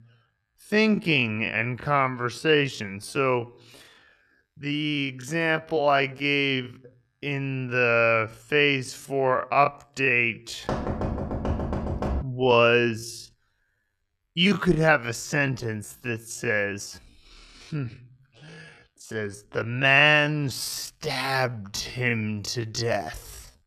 thinking and conversation. So the example I gave in the phase four update was you could have a sentence that says, it says, the man stabbed him to death.